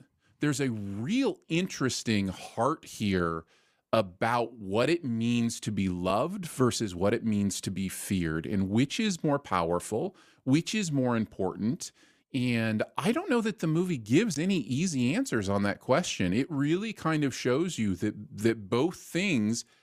there's a real interesting heart here about what it means to be loved versus what it means to be feared, and which is more powerful, which is more important, and I don't know that the movie gives any easy answers on that question. It really kind of shows you that that both things